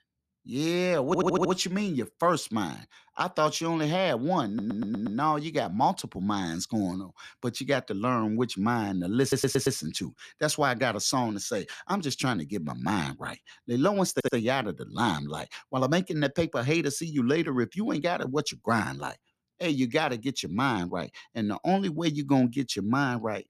yeah, what you mean, your first mind? I thought you only had one. No, you got multiple minds going on, but you got to learn which mind to listen to. That's why I got a song to say, I'm just trying to get my mind right. They low and stay out of the like While I'm making that paper, hey, to see you later, if you ain't got it, what you grind like? Hey, you got to get your mind right. And the only way you're going to get your mind right